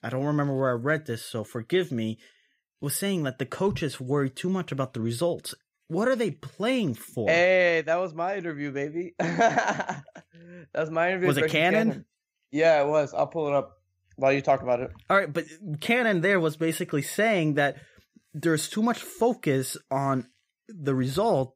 I don't remember where I read this, so forgive me, was saying that the coaches worry too much about the results. What are they playing for? Hey, that was my interview, baby. that was my interview. Was for it canon? canon? Yeah, it was. I'll pull it up why you talk about it all right but canon there was basically saying that there's too much focus on the result